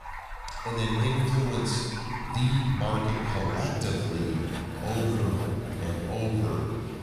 and then influence the market collectively over and over